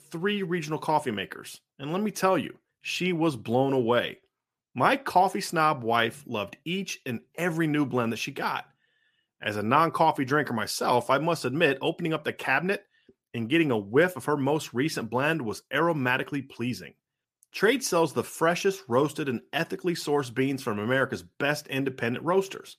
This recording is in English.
three regional coffee makers. And let me tell you, she was blown away. My coffee snob wife loved each and every new blend that she got. As a non coffee drinker myself, I must admit, opening up the cabinet and getting a whiff of her most recent blend was aromatically pleasing. Trade sells the freshest roasted and ethically sourced beans from America's best independent roasters.